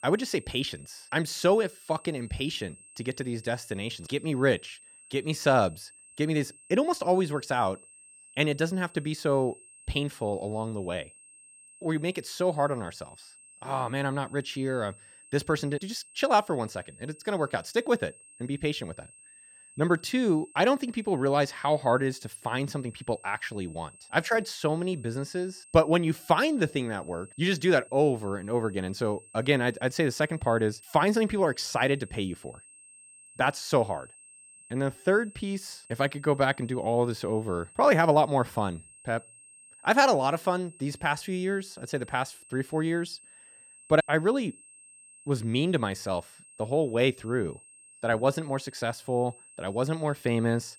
I would just say patience. I'm so fucking impatient to get to these destinations. Get me rich. Get me subs. Get me this. It almost always works out. And it doesn't have to be so painful along the way. We make it so hard on ourselves. Oh, man, I'm not rich here. I'm, this person did. Just chill out for one second, and it's gonna work out. Stick with it and be patient with that. Number two, I don't think people realize how hard it is to find something people actually want. I've tried so many businesses, but when you find the thing that work, you just do that over and over again. And so again, I'd, I'd say the second part is find something people are excited to pay you for. That's so hard. And the third piece, if I could go back and do all of this over, probably have a lot more fun. Pep, I've had a lot of fun these past few years. I'd say the past three, or four years, but I really. Was mean to myself the whole way through that I wasn't more successful, that I wasn't more famous,